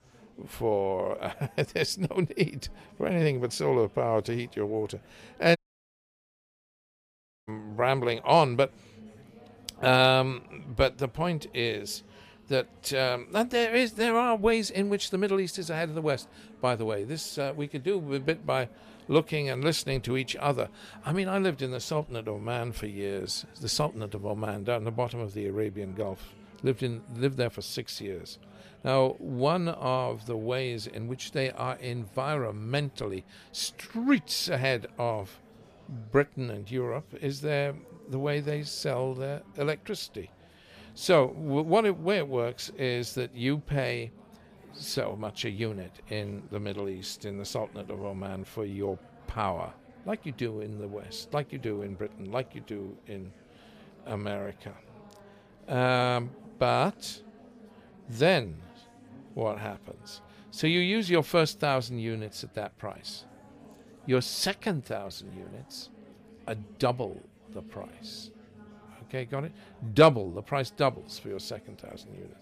for there's no need for anything but solar power to heat your water. Anyway, I'm rambling on, but um, but the point is. That, um, that there is, there are ways in which the Middle East is ahead of the West. By the way, this uh, we could do a bit by looking and listening to each other. I mean, I lived in the Sultanate of Oman for years. The Sultanate of Oman, down the bottom of the Arabian Gulf, lived in, lived there for six years. Now, one of the ways in which they are environmentally streets ahead of Britain and Europe is their, the way they sell their electricity. So, what it, where it works is that you pay so much a unit in the Middle East, in the Sultanate of Oman, for your power, like you do in the West, like you do in Britain, like you do in America. Um, but then what happens? So, you use your first thousand units at that price, your second thousand units are double the price. Okay, got it? Double, the price doubles for your second thousand